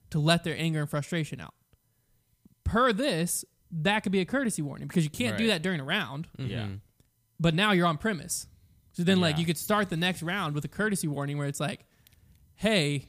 To let their anger and frustration out. Per this, that could be a courtesy warning because you can't right. do that during a round. Mm-hmm. Yeah, but now you're on premise. So then, yeah. like, you could start the next round with a courtesy warning where it's like, hey,